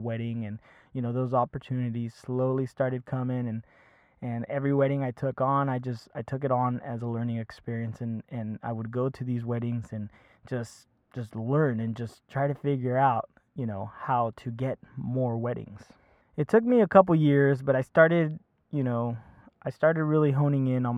wedding and you know those opportunities slowly started coming and and every wedding i took on i just i took it on as a learning experience and and i would go to these weddings and just just learn and just try to figure out you know how to get more weddings it took me a couple years but i started you know i started really honing in on